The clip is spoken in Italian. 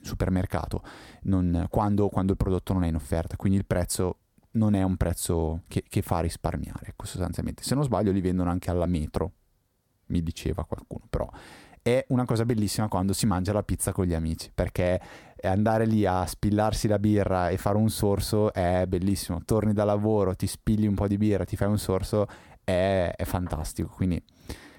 supermercato non, quando, quando il prodotto non è in offerta. Quindi, il prezzo non è un prezzo che, che fa risparmiare, ecco, sostanzialmente. Se non sbaglio, li vendono anche alla metro. Mi diceva qualcuno. Però è una cosa bellissima quando si mangia la pizza con gli amici. Perché andare lì a spillarsi la birra e fare un sorso è bellissimo. Torni dal lavoro, ti spigli un po' di birra, ti fai un sorso. È, è fantastico. Quindi.